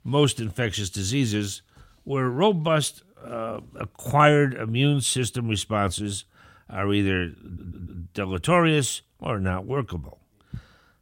most infectious diseases where robust uh, acquired immune system responses are either deleterious or not workable.